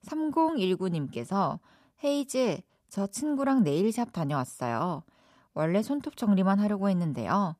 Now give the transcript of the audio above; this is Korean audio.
3019님께서 헤이즈, 저 친구랑 네일샵 다녀왔어요. 원래 손톱 정리만 하려고 했는데요.